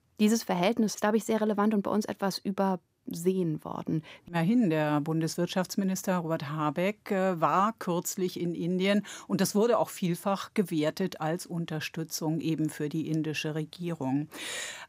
dieses Verhältnis ist, glaube ich, sehr relevant und bei uns etwas über. Sehen worden. Immerhin, der Bundeswirtschaftsminister Robert Habeck war kürzlich in Indien und das wurde auch vielfach gewertet als Unterstützung eben für die indische Regierung.